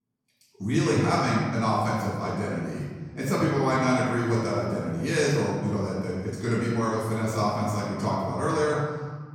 really having an offensive identity. And some people might not agree what that identity is, or you know that that it's going to be more of a finesse offense, like we talked about earlier.